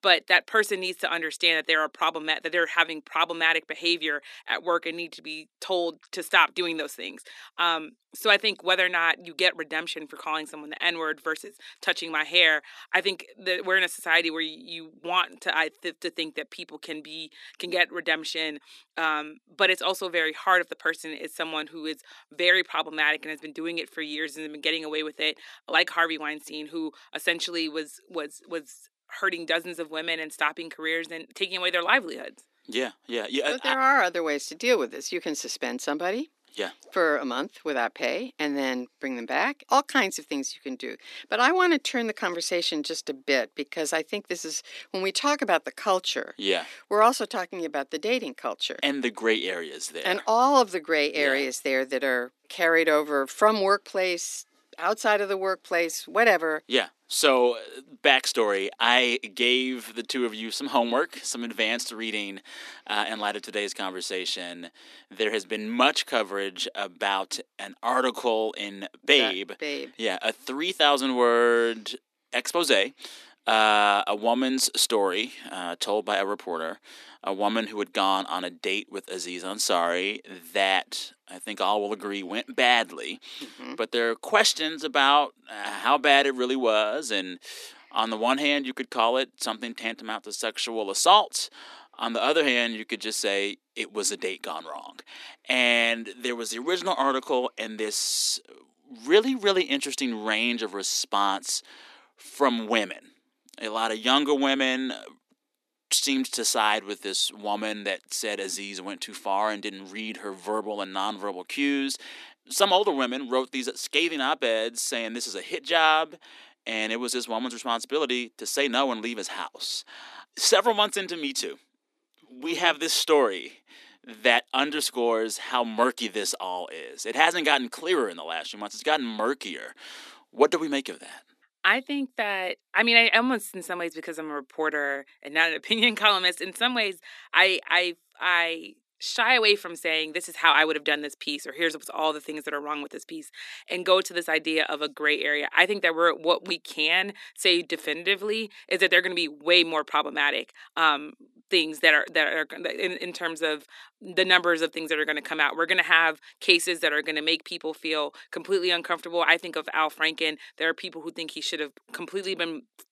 but that person needs to understand that they're problem that they're having problematic behavior at work and need to be told to stop doing those things. um so I think whether or not you get redemption for calling someone the n word versus touching my hair, I think that we're in a society where you, you want to i th- to think that people can be can get redemption. Um, but it's also very hard if the person is someone who is very problematic and has been doing it for years and has been getting away with it, like Harvey Weinstein, who essentially was, was, was hurting dozens of women and stopping careers and taking away their livelihoods. Yeah, yeah, yeah. I, but there are other ways to deal with this, you can suspend somebody. Yeah. For a month without pay and then bring them back. All kinds of things you can do. But I want to turn the conversation just a bit because I think this is when we talk about the culture. Yeah. We're also talking about the dating culture and the gray areas there. And all of the gray areas yeah. there that are carried over from workplace, outside of the workplace, whatever. Yeah. So, backstory, I gave the two of you some homework, some advanced reading uh, in light of today's conversation. There has been much coverage about an article in BABE. That BABE. Yeah, a 3,000 word expose, uh, a woman's story uh, told by a reporter. A woman who had gone on a date with Aziz Ansari that I think all will agree went badly. Mm-hmm. But there are questions about how bad it really was. And on the one hand, you could call it something tantamount to sexual assault. On the other hand, you could just say it was a date gone wrong. And there was the original article and this really, really interesting range of response from women, a lot of younger women. Seemed to side with this woman that said Aziz went too far and didn't read her verbal and nonverbal cues. Some older women wrote these scathing op eds saying this is a hit job and it was this woman's responsibility to say no and leave his house. Several months into Me Too, we have this story that underscores how murky this all is. It hasn't gotten clearer in the last few months, it's gotten murkier. What do we make of that? I think that, I mean, I almost, in some ways, because I'm a reporter and not an opinion columnist, in some ways, I, I, I. Shy away from saying this is how I would have done this piece, or here's what's all the things that are wrong with this piece, and go to this idea of a gray area. I think that we're, what we can say definitively is that they're going to be way more problematic um, things that are that are in, in terms of the numbers of things that are going to come out. We're going to have cases that are going to make people feel completely uncomfortable. I think of Al Franken. There are people who think he should have completely been